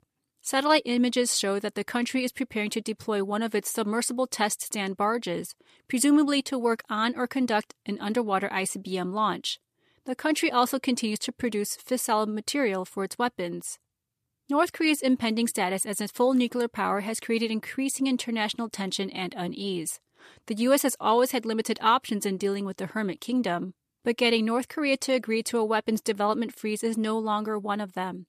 Satellite images show that the country is preparing to deploy one of its submersible test stand barges, presumably to work on or conduct an underwater ICBM launch. The country also continues to produce fissile material for its weapons. North Korea's impending status as a full nuclear power has created increasing international tension and unease. The U.S. has always had limited options in dealing with the Hermit Kingdom, but getting North Korea to agree to a weapons development freeze is no longer one of them.